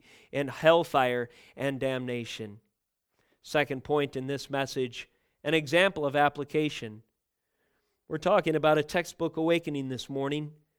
in hellfire and damnation. Second point in this message an example of application. We're talking about a textbook awakening this morning.